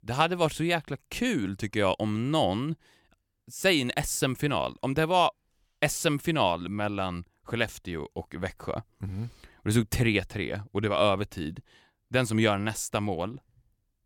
Det hade varit så jäkla kul tycker jag om någon, säg en SM-final. Om det var SM-final mellan Skellefteå och Växjö, mm. och det såg 3-3 och det var övertid, den som gör nästa mål